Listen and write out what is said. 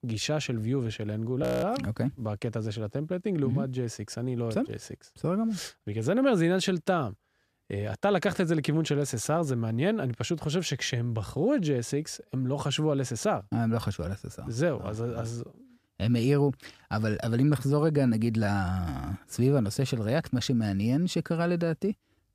של view ושל אנגולר, okay. בקטע הזה של הטמפלטינג, mm-hmm. לעומת GSX, אני לא אוהב GSX. בסדר, בסדר גמור. בגלל זה אני אומר, זה עניין של טעם. אתה לקחת את זה לכיוון של SSR, זה מעניין, אני פשוט חושב שכשהם בחרו את GSX, הם לא חשבו על SSR. 아, הם לא חשבו על SSR. זהו, okay. אז, אז... הם העירו, אבל, אבל אם נחזור רגע, נגיד, לסביב הנושא של ריאקט, מה שמעניין שקרה לדעתי,